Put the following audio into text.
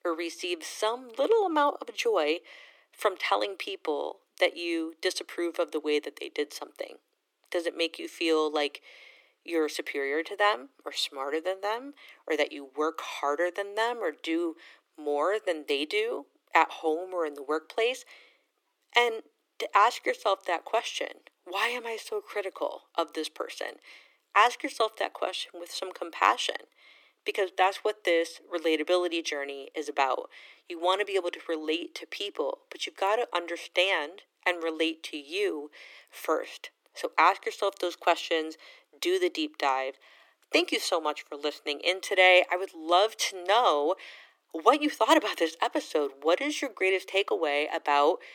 or receives some little amount of joy? From telling people that you disapprove of the way that they did something? Does it make you feel like you're superior to them or smarter than them or that you work harder than them or do more than they do at home or in the workplace? And to ask yourself that question why am I so critical of this person? Ask yourself that question with some compassion. Because that's what this relatability journey is about. You wanna be able to relate to people, but you've gotta understand and relate to you first. So ask yourself those questions, do the deep dive. Thank you so much for listening in today. I would love to know what you thought about this episode. What is your greatest takeaway about